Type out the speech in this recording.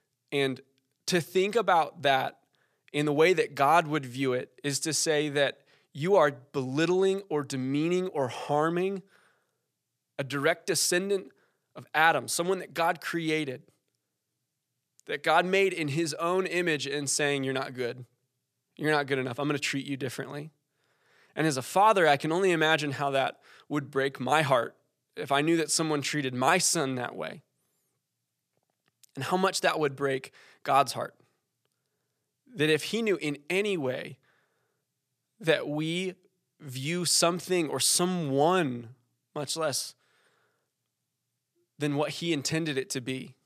And to think about that in the way that God would view it is to say that you are belittling or demeaning or harming a direct descendant of Adam, someone that God created, that God made in his own image, and saying, You're not good. You're not good enough. I'm going to treat you differently. And as a father, I can only imagine how that would break my heart. If I knew that someone treated my son that way, and how much that would break God's heart, that if He knew in any way that we view something or someone much less than what He intended it to be,